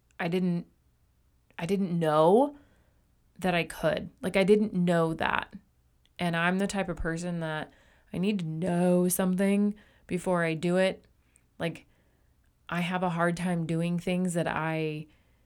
i didn't i didn't know that I could. Like, I didn't know that. And I'm the type of person that I need to know something before I do it. Like, I have a hard time doing things that I